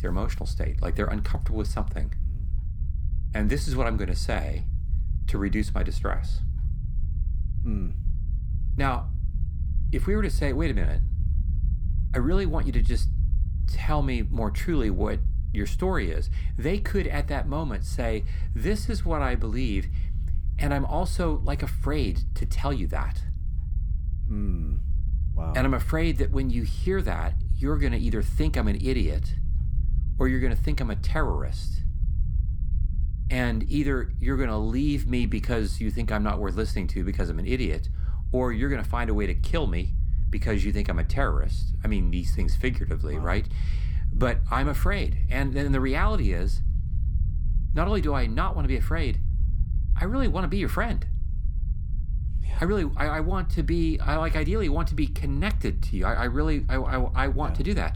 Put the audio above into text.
their emotional state. Like they're uncomfortable with something. Mm. And this is what I'm going to say to reduce my distress. Mm. Now, if we were to say, "Wait a minute," I really want you to just tell me more truly what your story is. They could, at that moment, say, "This is what I believe," and I'm also like afraid to tell you that. Mm. Wow. And I'm afraid that when you hear that, you're going to either think I'm an idiot, or you're going to think I'm a terrorist. And either you're gonna leave me because you think I'm not worth listening to because I'm an idiot, or you're gonna find a way to kill me because you think I'm a terrorist. I mean these things figuratively, wow. right? But wow. I'm afraid. And then the reality is, not only do I not want to be afraid, I really want to be your friend. Yeah. I really I, I want to be I like ideally want to be connected to you. I, I really I I, I want yeah. to do that.